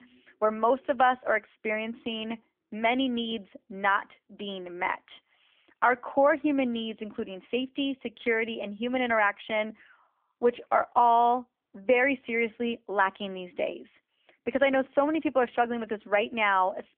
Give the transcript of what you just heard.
where most of us are experiencing many needs not being met. Our core human needs, including safety, security, and human interaction, which are all very seriously lacking these days because i know so many people are struggling with this right now